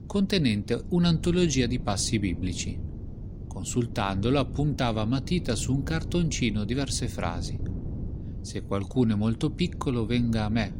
contenente un'antologia di passi biblici. Consultandolo, puntava a matita su un cartoncino diverse frasi. Se qualcuno è molto piccolo, venga a me.